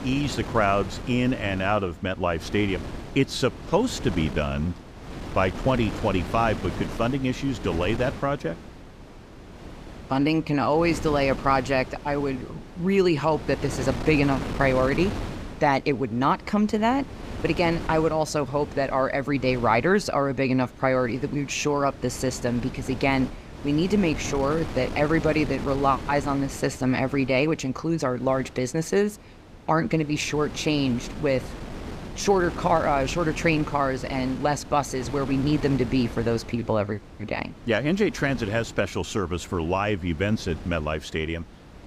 ease the crowds in and out of MetLife Stadium. It's supposed to be done by 2025, but could funding issues delay that project? Funding can always delay a project. I would really hope that this is a big enough priority that it would not come to that. But again, I would also hope that our everyday riders are a big enough priority that we would shore up the system because, again, we need to make sure that everybody that relies on this system every day, which includes our large businesses, aren't going to be shortchanged with shorter car uh, shorter train cars and less buses where we need them to be for those people every day yeah nj transit has special service for live events at medlife stadium